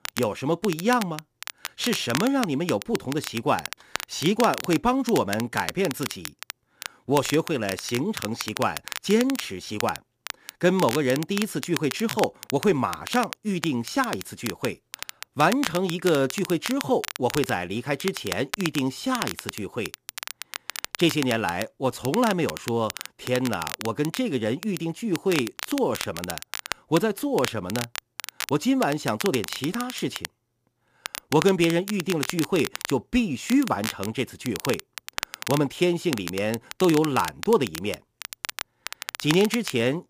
有什么不一样吗？是什么让你们有不同的习惯？习惯会帮助我们改变自己。我学会了形成习惯，坚持习惯。跟某个人第一次聚会之后，我会马上预定下一次聚会。完成一个聚会之后，我会在离开之前预定下一次聚会。这些年来，我从来没有说：“天哪，我跟这个人预定聚会做什么呢？我在做什么呢？我今晚想做点其他事情。”我跟别人预定了聚会，就必须完成这次聚会。我们天性里面都有懒惰的一面。几年之前